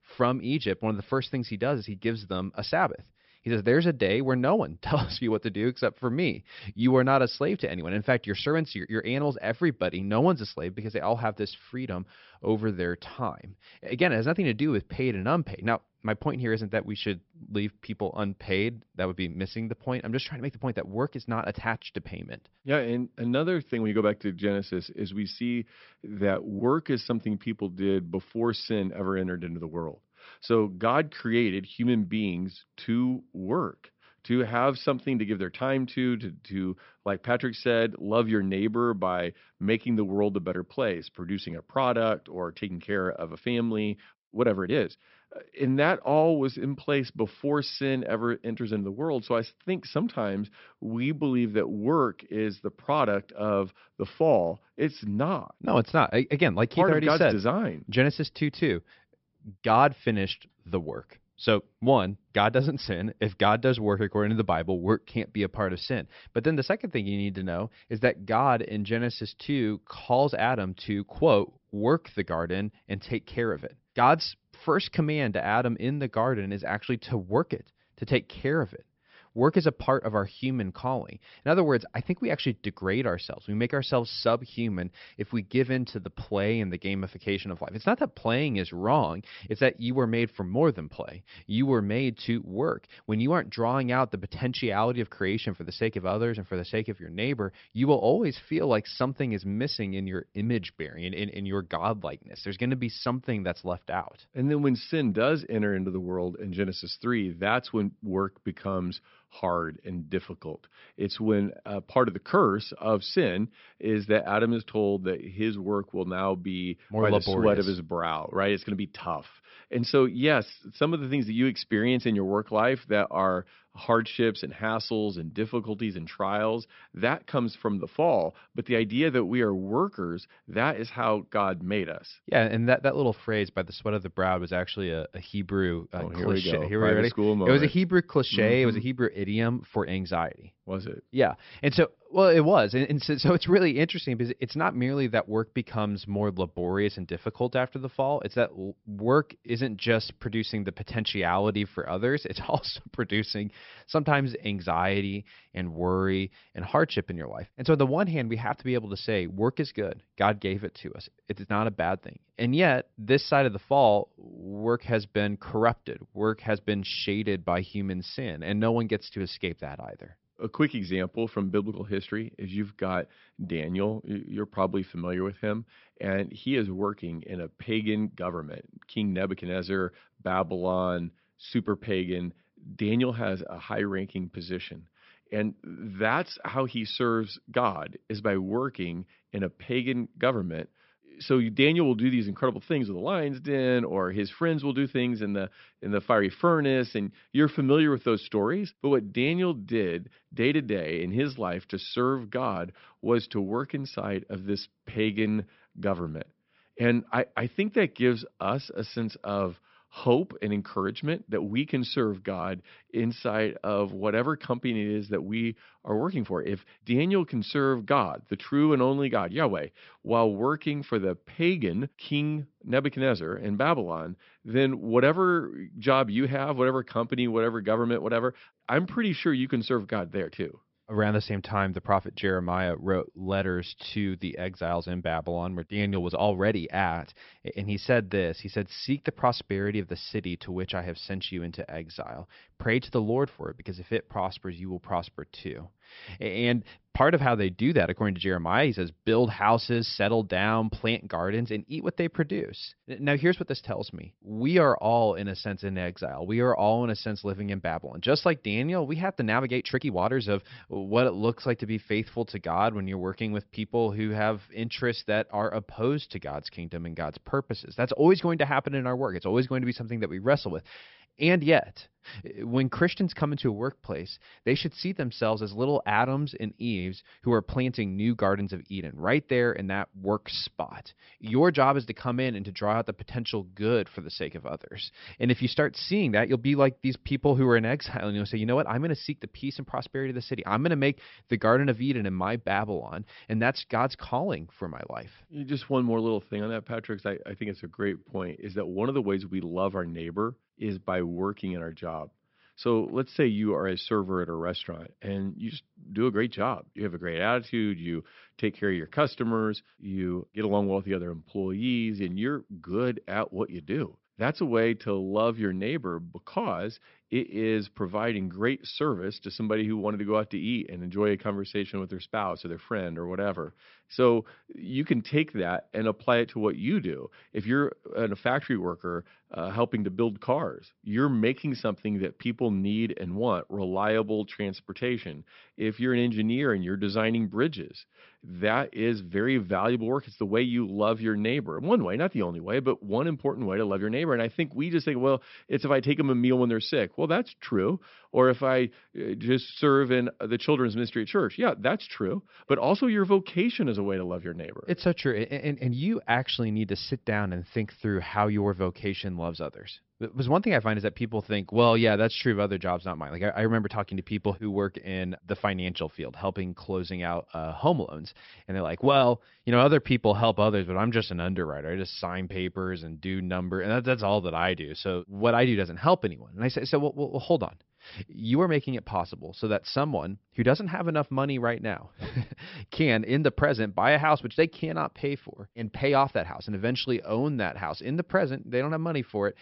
from Egypt, one of the first things he does is he gives them a Sabbath. He says, there's a day where no one tells you what to do except for me. You are not a slave to anyone. In fact, your servants, your, your animals, everybody, no one's a slave because they all have this freedom over their time. Again, it has nothing to do with paid and unpaid. Now, my point here isn't that we should leave people unpaid. That would be missing the point. I'm just trying to make the point that work is not attached to payment. Yeah, and another thing when you go back to Genesis is we see that work is something people did before sin ever entered into the world so god created human beings to work to have something to give their time to, to to like patrick said love your neighbor by making the world a better place producing a product or taking care of a family whatever it is and that all was in place before sin ever enters into the world so i think sometimes we believe that work is the product of the fall it's not no it's not I, again like it's Keith already God's said design genesis 2-2 God finished the work. So, one, God doesn't sin. If God does work according to the Bible, work can't be a part of sin. But then the second thing you need to know is that God in Genesis 2 calls Adam to, quote, work the garden and take care of it. God's first command to Adam in the garden is actually to work it, to take care of it work is a part of our human calling. in other words, i think we actually degrade ourselves. we make ourselves subhuman if we give in to the play and the gamification of life. it's not that playing is wrong. it's that you were made for more than play. you were made to work. when you aren't drawing out the potentiality of creation for the sake of others and for the sake of your neighbor, you will always feel like something is missing in your image bearing and in, in, in your godlikeness. there's going to be something that's left out. and then when sin does enter into the world in genesis 3, that's when work becomes Hard and difficult. It's when uh, part of the curse of sin is that Adam is told that his work will now be the sweat of his brow, right? It's going to be tough. And so, yes, some of the things that you experience in your work life that are hardships and hassles and difficulties and trials that comes from the fall but the idea that we are workers that is how god made us yeah and that, that little phrase by the sweat of the brow was actually a, a hebrew uh, oh, here cliche we go. Here we school moment. it was a hebrew cliche mm-hmm. it was a hebrew idiom for anxiety was it yeah and so well it was and, and so, so it's really interesting because it's not merely that work becomes more laborious and difficult after the fall it's that work isn't just producing the potentiality for others it's also producing Sometimes anxiety and worry and hardship in your life. And so, on the one hand, we have to be able to say work is good. God gave it to us, it's not a bad thing. And yet, this side of the fall, work has been corrupted, work has been shaded by human sin, and no one gets to escape that either. A quick example from biblical history is you've got Daniel. You're probably familiar with him, and he is working in a pagan government. King Nebuchadnezzar, Babylon, super pagan. Daniel has a high ranking position, and that's how he serves God is by working in a pagan government. So Daniel will do these incredible things with the lion's den, or his friends will do things in the in the fiery furnace, and you're familiar with those stories. but what Daniel did day to day in his life to serve God was to work inside of this pagan government. and I, I think that gives us a sense of Hope and encouragement that we can serve God inside of whatever company it is that we are working for. If Daniel can serve God, the true and only God, Yahweh, while working for the pagan King Nebuchadnezzar in Babylon, then whatever job you have, whatever company, whatever government, whatever, I'm pretty sure you can serve God there too. Around the same time, the prophet Jeremiah wrote letters to the exiles in Babylon, where Daniel was already at. And he said, This, he said, Seek the prosperity of the city to which I have sent you into exile. Pray to the Lord for it, because if it prospers, you will prosper too. And part of how they do that, according to Jeremiah, he says, build houses, settle down, plant gardens, and eat what they produce. Now, here's what this tells me. We are all, in a sense, in exile. We are all, in a sense, living in Babylon. Just like Daniel, we have to navigate tricky waters of what it looks like to be faithful to God when you're working with people who have interests that are opposed to God's kingdom and God's purposes. That's always going to happen in our work, it's always going to be something that we wrestle with. And yet, when christians come into a workplace, they should see themselves as little adams and eves who are planting new gardens of eden right there in that work spot. your job is to come in and to draw out the potential good for the sake of others. and if you start seeing that, you'll be like these people who are in exile and you'll say, you know what, i'm going to seek the peace and prosperity of the city. i'm going to make the garden of eden in my babylon. and that's god's calling for my life. just one more little thing on that, patrick. Because i think it's a great point is that one of the ways we love our neighbor is by working in our job. So let's say you are a server at a restaurant and you just do a great job. You have a great attitude. You take care of your customers. You get along well with the other employees and you're good at what you do. That's a way to love your neighbor because it is providing great service to somebody who wanted to go out to eat and enjoy a conversation with their spouse or their friend or whatever. So, you can take that and apply it to what you do. If you're a factory worker uh, helping to build cars, you're making something that people need and want reliable transportation. If you're an engineer and you're designing bridges, that is very valuable work. It's the way you love your neighbor. One way, not the only way, but one important way to love your neighbor. And I think we just think, well, it's if I take them a meal when they're sick. Well, that's true. Or if I just serve in the children's ministry at church. Yeah, that's true. But also, your vocation. Is a way to love your neighbor. It's such so a and, and, and you actually need to sit down and think through how your vocation loves others. It was one thing I find is that people think, well, yeah, that's true of other jobs, not mine. Like, I, I remember talking to people who work in the financial field, helping closing out uh, home loans. And they're like, well, you know, other people help others, but I'm just an underwriter. I just sign papers and do number. And that, that's all that I do. So what I do doesn't help anyone. And I say, so well, well, hold on. You are making it possible so that someone who doesn't have enough money right now can, in the present, buy a house, which they cannot pay for and pay off that house and eventually own that house. In the present, they don't have money for it.